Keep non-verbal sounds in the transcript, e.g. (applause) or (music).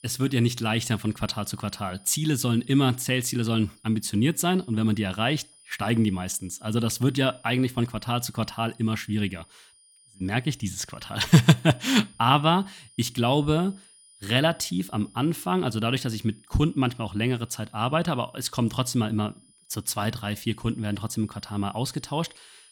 Es wird ja nicht leichter von Quartal zu Quartal. Ziele sollen immer, Zählziele sollen ambitioniert sein. Und wenn man die erreicht, steigen die meistens. Also, das wird ja eigentlich von Quartal zu Quartal immer schwieriger. Merke ich dieses Quartal. (laughs) aber ich glaube, relativ am Anfang, also dadurch, dass ich mit Kunden manchmal auch längere Zeit arbeite, aber es kommen trotzdem mal immer zu so zwei, drei, vier Kunden, werden trotzdem im Quartal mal ausgetauscht.